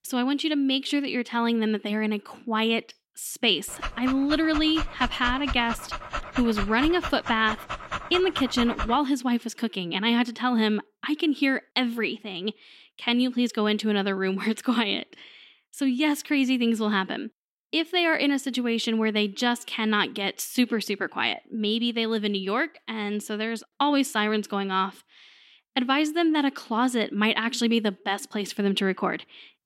So, I want you to make sure that you're telling them that they are in a quiet space. I literally have had a guest who was running a foot bath in the kitchen while his wife was cooking, and I had to tell him, I can hear everything. Can you please go into another room where it's quiet? So, yes, crazy things will happen. If they are in a situation where they just cannot get super, super quiet, maybe they live in New York and so there's always sirens going off, advise them that a closet might actually be the best place for them to record.